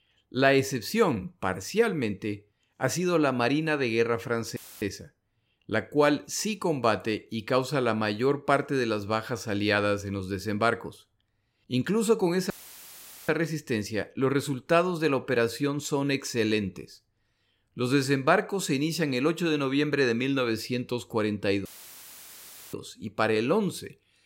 La excepción, parcialmente, ha sido la Marina de Guerra Francesa. La cual sí combate y causa la mayor parte de las bajas aliadas en los desembarcos. Incluso con esa resistencia, los resultados de la operación son excelentes. Los desembarcos se inician el 8 de noviembre de 1942 y para el 11,